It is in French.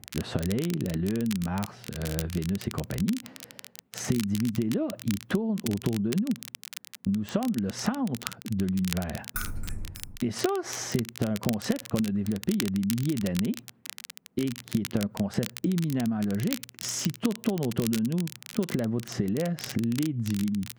le soleil, la lune, Mars, euh, Vénus et compagnie, ces divinités-là, ils tournent autour de nous nous sommes le centre de l'univers. Et ça, c'est un concept qu'on a développé il y a des milliers d'années et qui est un concept éminemment logique. Si tout tourne autour de nous, toute la voûte céleste, les